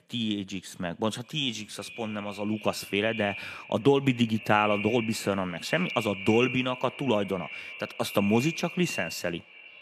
THX, meg bocs, a THX az pont nem az a Lucas féle, de a Dolby Digital, a Dolby Sona, meg semmi, az a dolby a tulajdona. Tehát azt a mozi csak licenszeli.